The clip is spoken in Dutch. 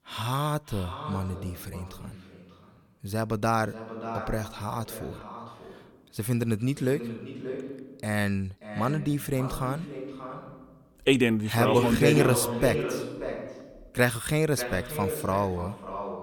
haten mannen die vreemd gaan, ze hebben daar oprecht haat voor. Ze vinden het niet leuk. En mannen die vreemd gaan. We hebben geen respect. krijgen geen respect van vrouwen.